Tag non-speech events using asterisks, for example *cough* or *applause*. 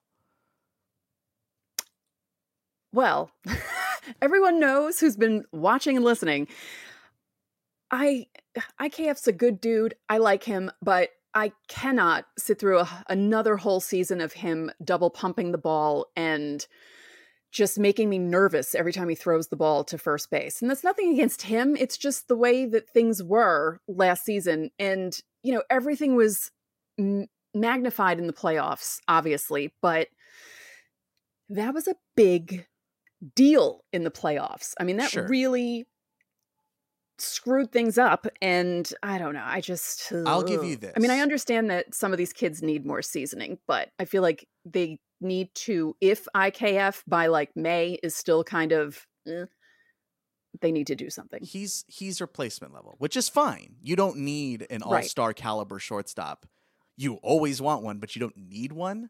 Well, *laughs* everyone knows who's been watching and listening. I IKF's a good dude. I like him, but. I cannot sit through a, another whole season of him double pumping the ball and just making me nervous every time he throws the ball to first base. And that's nothing against him. It's just the way that things were last season. And, you know, everything was m- magnified in the playoffs, obviously, but that was a big deal in the playoffs. I mean, that sure. really. Screwed things up, and I don't know. I just—I'll give you this. I mean, I understand that some of these kids need more seasoning, but I feel like they need to. If IKF by like May is still kind of, eh, they need to do something. He's he's replacement level, which is fine. You don't need an all-star right. caliber shortstop. You always want one, but you don't need one.